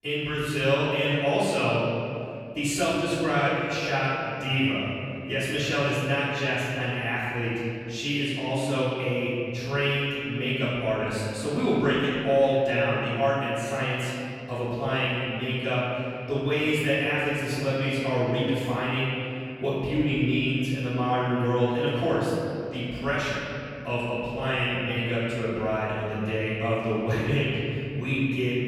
in Brazil, and also the self described shot diva. Yes, Michelle is not just an athlete, she is also a trained makeup artist. So, we will break it all down the art and science of applying makeup the ways that athletes and celebrities are redefining what beauty means in the modern world and of course the pressure of applying a makeup to a bride on the day of the wedding we get